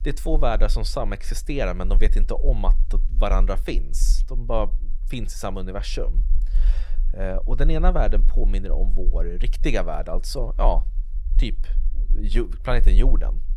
Det är två världar som samexisterar men de vet inte om att varandra finns. De bara finns i samma universum. Och den ena världen påminner om vår riktiga värld, alltså ja, typ planeten jorden.